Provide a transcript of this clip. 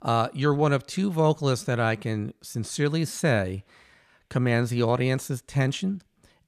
you're one of two vocalists that I can sincerely say commands the audience's attention